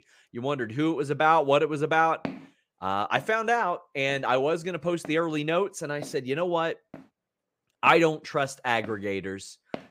you wondered who it was about, what it was about. Uh, I found out and I was going to post the early notes. And I said, you know what? I don't trust aggregators.